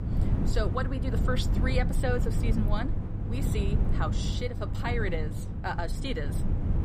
So what do we do the first three episodes of season one? We see how shit of a pirate is, uh, steed is